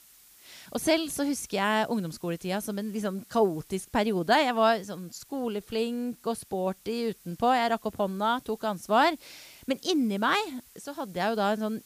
Og Selv så husker jeg ungdomsskoletida som en litt sånn kaotisk periode. Jeg var sånn skoleflink og sporty utenpå. Jeg rakk opp hånda, tok ansvar. Men inni meg så hadde jeg jo da en sånn